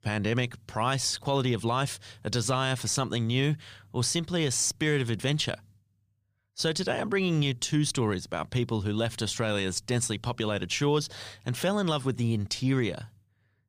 Pandemic, price, quality of life, a desire for something new, or simply a spirit of adventure. So, today I'm bringing you two stories about people who left Australia's densely populated shores and fell in love with the interior